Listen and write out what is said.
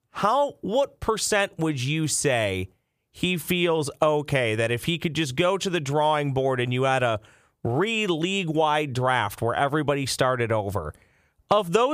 how what percent would you say he feels okay that if he could just go to the drawing board and you had a re league wide draft where everybody started over of